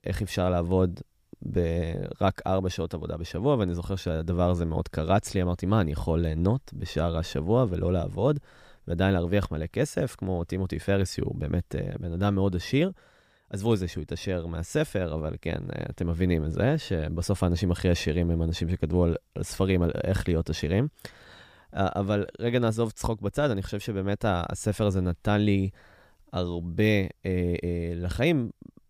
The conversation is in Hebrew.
איך אפשר לעבוד ברק ארבע שעות עבודה בשבוע, ואני זוכר שהדבר הזה מאוד קרץ לי, אמרתי, מה, אני יכול ליהנות בשער השבוע ולא לעבוד, ועדיין להרוויח מלא כסף, כמו טימותי פריס, שהוא באמת אה, בן אדם מאוד עשיר. עזבו את זה שהוא התעשר מהספר, אבל כן, אתם מבינים את זה, שבסוף האנשים הכי עשירים הם אנשים שכתבו על ספרים על איך להיות עשירים. אבל רגע נעזוב צחוק בצד, אני חושב שבאמת הספר הזה נתן לי הרבה אה, אה, לחיים